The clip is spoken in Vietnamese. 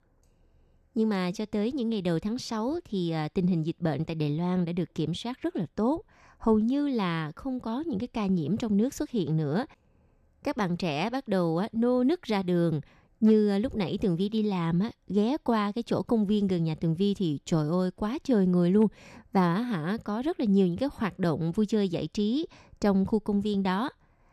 Nhưng mà cho tới những ngày đầu tháng 6 thì tình hình dịch bệnh tại Đài Loan đã được kiểm soát rất là tốt, hầu như là không có những cái ca nhiễm trong nước xuất hiện nữa. Các bạn trẻ bắt đầu nô nức ra đường, như lúc nãy Tường Vi đi làm ghé qua cái chỗ công viên gần nhà Tường Vi thì trời ơi quá trời người luôn. Và hả có rất là nhiều những cái hoạt động vui chơi giải trí trong khu công viên đó.